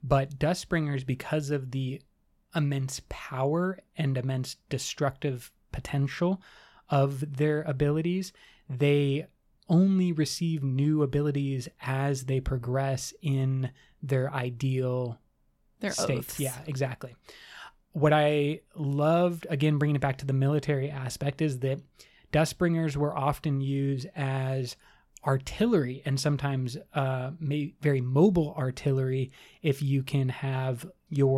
but dust Dustbringers, because of the immense power and immense destructive potential of their abilities, they only receive new abilities as they progress in their ideal their states. Oaths. Yeah, exactly what i loved again bringing it back to the military aspect is that dust bringers were often used as artillery and sometimes uh, very mobile artillery if you can have